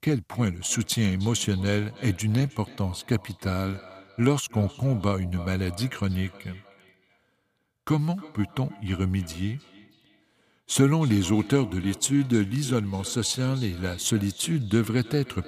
quel point le soutien émotionnel est d'une importance capitale lorsqu'on combat une maladie chronique. Comment peut on y remédier? Selon les auteurs de l'étude, l'isolement social et la solitude devraient être